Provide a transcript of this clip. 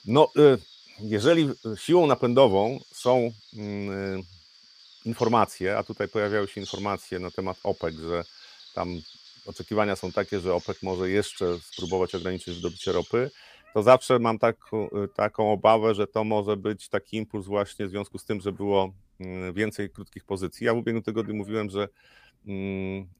No, jeżeli siłą napędową są informacje, a tutaj pojawiały się informacje na temat OPEC, że tam Oczekiwania są takie, że OPEC może jeszcze spróbować ograniczyć wydobycie ropy. To zawsze mam tak, taką obawę, że to może być taki impuls właśnie w związku z tym, że było więcej krótkich pozycji. Ja w ubiegłym tygodniu mówiłem, że hmm,